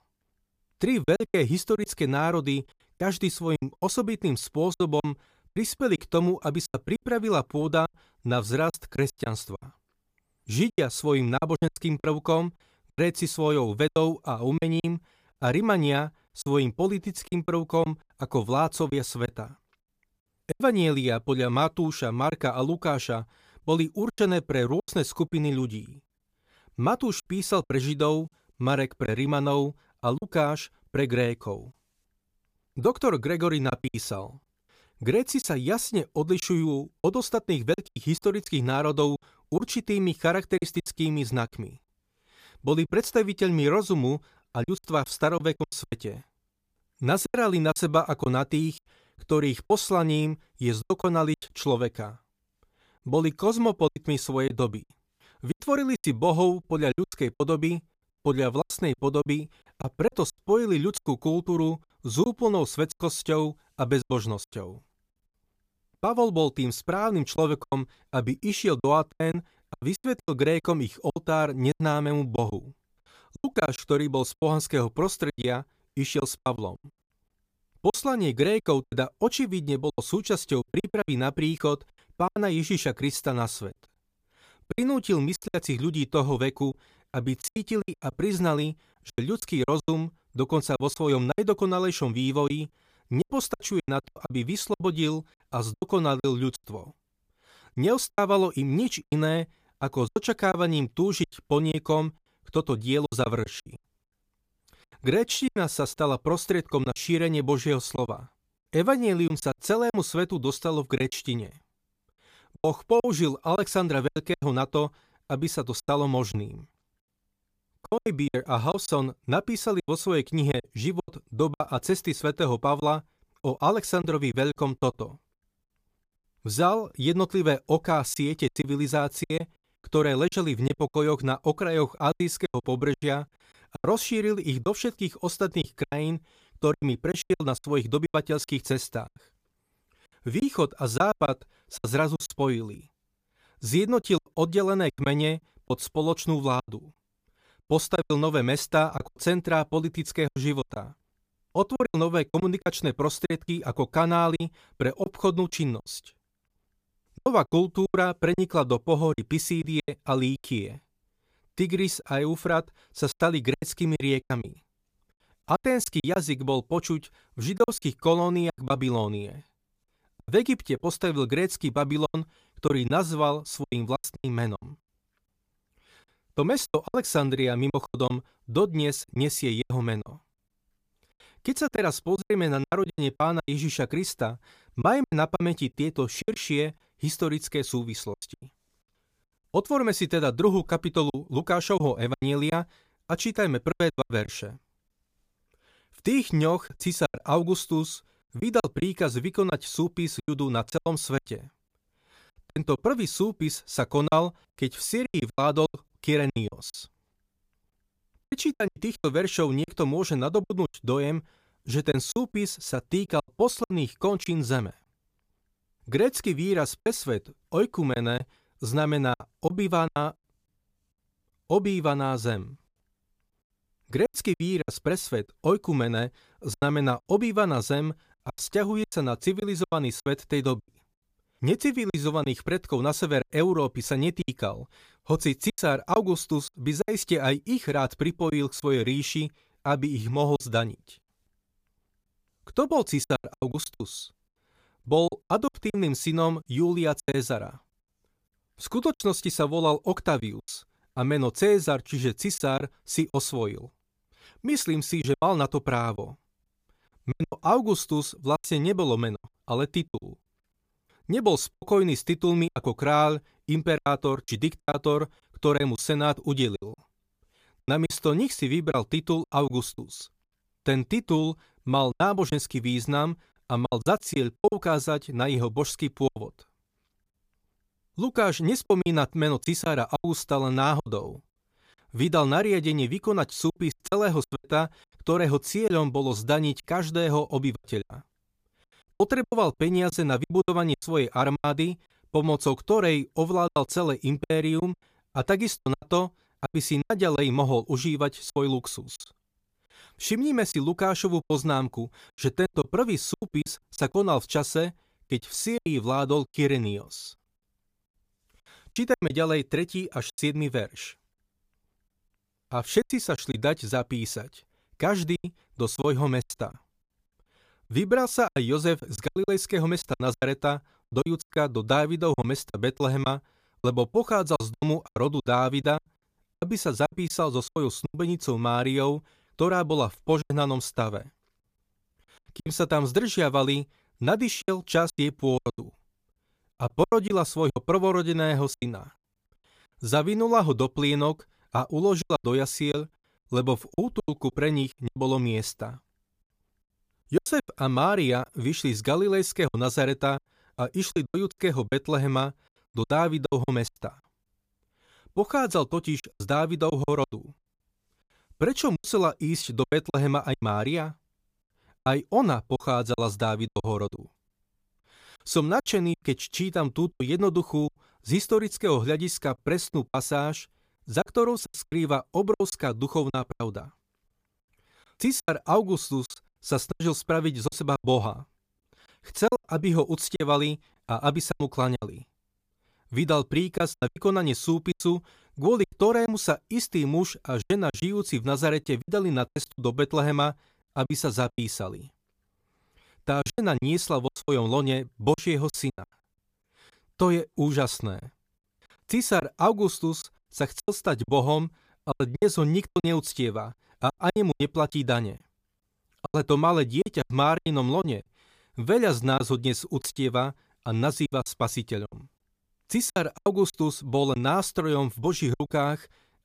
Tri veľké historické národy, každý svojim osobitným spôsobom, prispeli k tomu, aby sa pripravila pôda na vzrast kresťanstva. Židia svojim náboženským prvkom, Gréci svojou vedou a umením a Rimania svojim politickým prvkom ako vládcovia sveta. Evanielia podľa Matúša, Marka a Lukáša boli určené pre rôzne skupiny ľudí. Matúš písal pre Židov, Marek pre Rimanov a Lukáš pre Grékov. Doktor Gregory napísal, Gréci sa jasne odlišujú od ostatných veľkých historických národov určitými charakteristickými znakmi. Boli predstaviteľmi rozumu a ľudstva v starovekom svete. Nazerali na seba ako na tých, ktorých poslaním je zdokonaliť človeka. Boli kozmopolitmi svojej doby. Vytvorili si bohov podľa ľudskej podoby, podľa vlastnej podoby a preto spojili ľudskú kultúru s úplnou svedskosťou a bezbožnosťou. Pavol bol tým správnym človekom, aby išiel do Atén a vysvetlil Grékom ich oltár neznámemu Bohu. Lukáš, ktorý bol z pohanského prostredia, išiel s Pavlom. Poslanie Grékov teda očividne bolo súčasťou prípravy na príchod pána Ježiša Krista na svet. Prinútil mysliacich ľudí toho veku, aby cítili a priznali, že ľudský rozum, dokonca vo svojom najdokonalejšom vývoji, nepostačuje na to, aby vyslobodil a zdokonalil ľudstvo. Neostávalo im nič iné, ako s očakávaním túžiť po niekom, kto to dielo završí. Gréčtina sa stala prostriedkom na šírenie Božieho slova. Evangelium sa celému svetu dostalo v gréčtine. Boh použil Alexandra Veľkého na to, aby sa to stalo možným. Kony Beer a Hausson napísali vo svojej knihe Život, doba a cesty svätého Pavla o Aleksandrovi Veľkom toto. Vzal jednotlivé oká siete civilizácie, ktoré leželi v nepokojoch na okrajoch azijského pobrežia a rozšíril ich do všetkých ostatných krajín, ktorými prešiel na svojich dobyvateľských cestách. Východ a západ sa zrazu spojili. Zjednotil oddelené kmene pod spoločnú vládu postavil nové mesta ako centrá politického života. Otvoril nové komunikačné prostriedky ako kanály pre obchodnú činnosť. Nová kultúra prenikla do pohory Pisídie a Líkie. Tigris a Eufrat sa stali gréckymi riekami. Aténsky jazyk bol počuť v židovských kolóniách Babilónie. A v Egypte postavil grécky Babylon, ktorý nazval svojim vlastným menom. To mesto Alexandria mimochodom dodnes nesie jeho meno. Keď sa teraz pozrieme na narodenie pána Ježiša Krista, majme na pamäti tieto širšie historické súvislosti. Otvorme si teda druhú kapitolu Lukášovho Evanielia a čítajme prvé dva verše. V tých dňoch cisár Augustus vydal príkaz vykonať súpis ľudu na celom svete. Tento prvý súpis sa konal, keď v Syrii vládol Kerenios. Pri čítaní týchto veršov niekto môže nadobudnúť dojem, že ten súpis sa týkal posledných končín zeme. Grécky výraz pre svet oikumene, znamená obývaná, obývaná zem. Grécky výraz pre svet oikumene, znamená obývaná zem a vzťahuje sa na civilizovaný svet tej doby necivilizovaných predkov na sever Európy sa netýkal, hoci cisár Augustus by zaiste aj ich rád pripojil k svojej ríši, aby ich mohol zdaniť. Kto bol cisár Augustus? Bol adoptívnym synom Júlia Cézara. V skutočnosti sa volal Octavius a meno Cézar, čiže cisár, si osvojil. Myslím si, že mal na to právo. Meno Augustus vlastne nebolo meno, ale titul nebol spokojný s titulmi ako kráľ, imperátor či diktátor, ktorému senát udelil. Namiesto nich si vybral titul Augustus. Ten titul mal náboženský význam a mal za cieľ poukázať na jeho božský pôvod. Lukáš nespomína meno cisára Augusta len náhodou. Vydal nariadenie vykonať súpis celého sveta, ktorého cieľom bolo zdaniť každého obyvateľa potreboval peniaze na vybudovanie svojej armády, pomocou ktorej ovládal celé impérium a takisto na to, aby si nadalej mohol užívať svoj luxus. Všimníme si Lukášovu poznámku, že tento prvý súpis sa konal v čase, keď v Sýrii vládol Kyrenios. Čítajme ďalej 3. až 7. verš. A všetci sa šli dať zapísať, každý do svojho mesta. Vybral sa aj Jozef z galilejského mesta Nazareta do Judska do Dávidovho mesta Betlehema, lebo pochádzal z domu a rodu Dávida, aby sa zapísal so svojou snúbenicou Máriou, ktorá bola v požehnanom stave. Kým sa tam zdržiavali, nadišiel čas jej pôrodu a porodila svojho prvorodeného syna. Zavinula ho do plienok a uložila do jasiel, lebo v útulku pre nich nebolo miesta. Jozef a Mária vyšli z galilejského Nazareta a išli do judského Betlehema, do Dávidovho mesta. Pochádzal totiž z Dávidovho rodu. Prečo musela ísť do Betlehema aj Mária? Aj ona pochádzala z Dávidovho rodu. Som nadšený, keď čítam túto jednoduchú z historického hľadiska presnú pasáž, za ktorou sa skrýva obrovská duchovná pravda. Cisár Augustus sa snažil spraviť zo seba Boha. Chcel, aby ho uctievali a aby sa mu kľaňali. Vydal príkaz na vykonanie súpisu, kvôli ktorému sa istý muž a žena žijúci v Nazarete vydali na cestu do Betlehema, aby sa zapísali. Tá žena niesla vo svojom lone Božieho syna. To je úžasné. Cisár Augustus sa chcel stať Bohom, ale dnes ho nikto neuctieva a ani mu neplatí dane ale to malé dieťa v Márijnom lone, veľa z nás dnes a nazýva spasiteľom. Cisár Augustus bol nástrojom v Božích rukách,